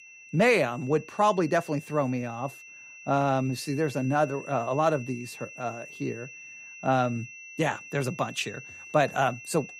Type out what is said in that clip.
Mayam would probably definitely throw me off. Um see, there's another uh, a lot of these uh here. Um yeah, there's a bunch here. But um uh, so